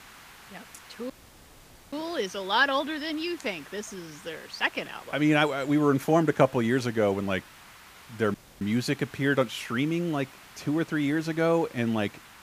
Yep. Tool is a lot older than you think. This is their second album. I mean, we were informed a couple years ago when like their music appeared on streaming like two or three years ago and like